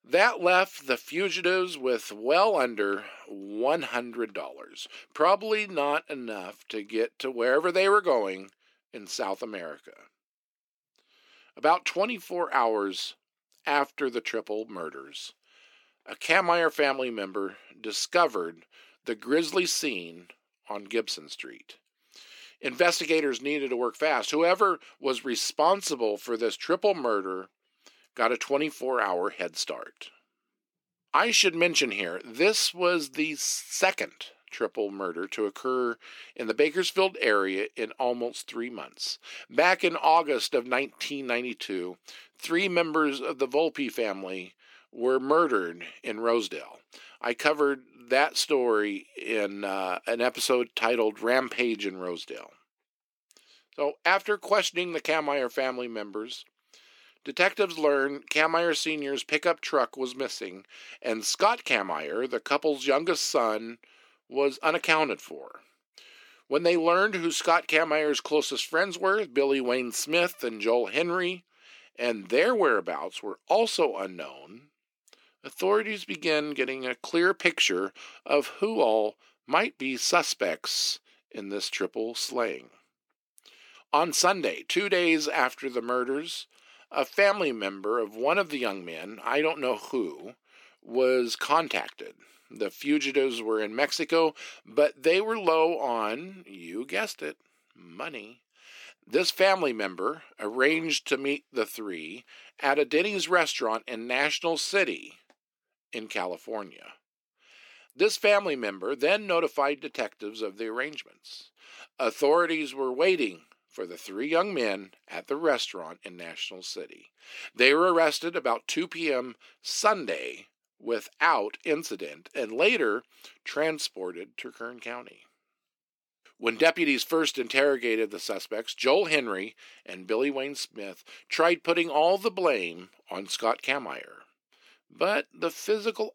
that left the fugitives with well under $100, probably not enough to get to wherever they were going in South America. About 24 hours after the triple murders, a Kammeyer family member discovered the grisly scene on Gibson Street. Investigators needed to work fast. Whoever was responsible for this triple murder got a 24-hour head start. I should mention here, this was the second triple murder to occur in the Bakersfield area in almost three months. Back in August of 1992, three members of the Volpe family were murdered in Rosedale. I covered that story in uh, an episode titled Rampage in Rosedale. So after questioning the Kammeyer family members, detectives learned camire sr.'s pickup truck was missing and scott camire, the couple's youngest son, was unaccounted for. when they learned who scott camire's closest friends were, billy wayne smith and joel henry, and their whereabouts were also unknown, authorities began getting a clear picture of who all might be suspects in this triple slaying. on sunday, two days after the murders, a family member of one of the young men—I don't know who—was contacted. The fugitives were in Mexico, but they were low on—you guessed it—money. This family member arranged to meet the three at a Denny's restaurant in National City, in California. This family member then notified detectives of the arrangements. Authorities were waiting. For the three young men at the restaurant in National City. They were arrested about two PM Sunday without incident and later transported to Kern County. When deputies first interrogated the suspects, Joel Henry and Billy Wayne Smith tried putting all the blame on Scott Kamire. But the physical